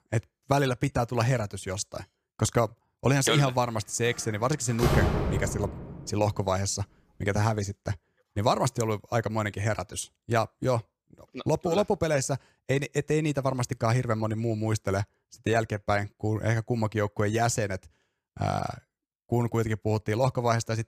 Et välillä pitää tulla herätys jostain, koska olihan se Kyllä. ihan varmasti se ekseni, varsinkin se nuke, mikä sillä siinä lohkovaiheessa, mikä te hävisitte, niin varmasti oli aika monenkin herätys. Ja loppu, no, loppupeleissä, ei, niitä varmastikaan hirveän moni muu muistele, sitten jälkeenpäin, kun ehkä kummankin joukkueen jäsenet ää, kun kuitenkin puhuttiin lohkovaiheesta ja